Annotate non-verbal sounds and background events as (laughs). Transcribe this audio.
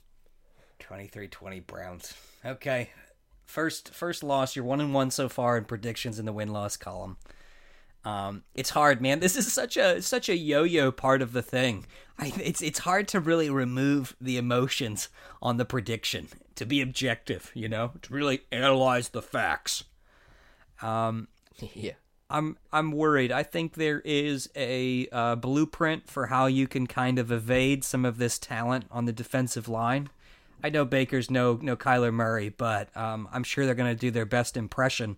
23-20 Browns. Okay. First first loss, you're one and one so far in predictions in the win-loss column um it's hard man this is such a such a yo-yo part of the thing I, it's it's hard to really remove the emotions on the prediction to be objective you know to really analyze the facts um (laughs) yeah i'm i'm worried i think there is a uh, blueprint for how you can kind of evade some of this talent on the defensive line I know Baker's no no Kyler Murray, but um, I'm sure they're gonna do their best impression